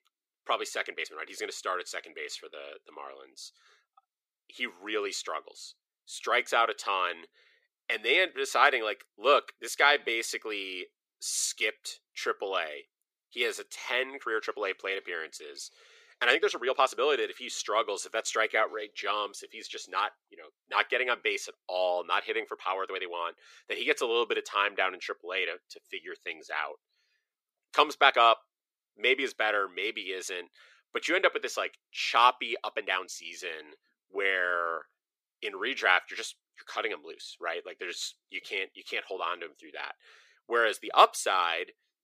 probably second baseman, right? He's gonna start at second base for the, the Marlins. He really struggles, strikes out a ton, and they end up deciding: like, look, this guy basically skipped triple A. He has a 10 career AAA plate appearances, and I think there's a real possibility that if he struggles, if that strikeout rate jumps, if he's just not you know not getting on base at all, not hitting for power the way they want, that he gets a little bit of time down in AAA to to figure things out. Comes back up, maybe is better, maybe isn't. But you end up with this like choppy up and down season where in redraft you're just you're cutting him loose, right? Like there's you can't you can't hold on to him through that. Whereas the upside.